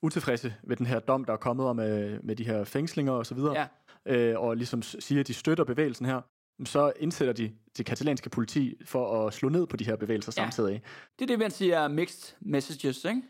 utilfredse ved den her dom, der er kommet, og med, med de her fængslinger osv., og, ja. øh, og ligesom siger, de støtter bevægelsen her, så indsætter de det katalanske politi for at slå ned på de her bevægelser ja. samtidig. det er det, man siger, er mixed messages, ikke?